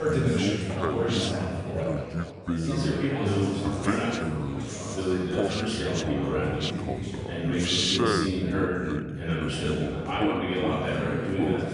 in your case, you, you know, you've been the victim of Prosecutorial misconduct. You've said that that you know you were put where you were put